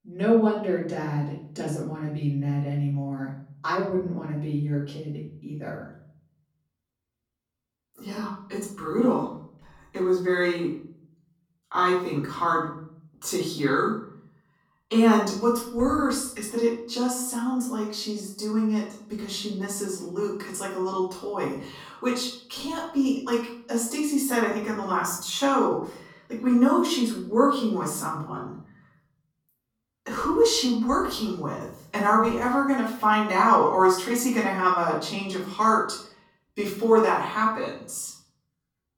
no wonder dad doesn't want to be ned anymore i wouldn't want to be your kid either yeah it's brutal it was very I think hard to hear, and what's worse is that it just sounds like she's doing it because she misses Luke. It's like a little toy, which can't be like as Stacy said, I think on the last show, like we know she's working with someone. Who is she working with, and are we ever gonna find out, or is Tracy gonna have a change of heart before that happens?